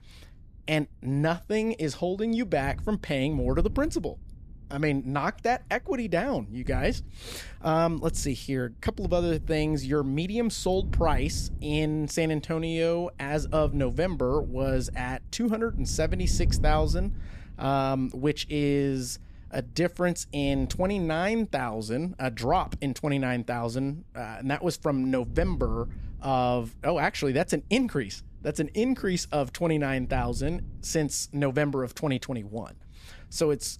and nothing is holding you back from paying more to the principal i mean knock that equity down you guys um, let's see here a couple of other things your medium sold price in san antonio as of november was at 276000 um, which is a difference in 29000 a drop in 29000 uh, and that was from november of oh actually that's an increase that's an increase of 29000 since November of 2021. So it's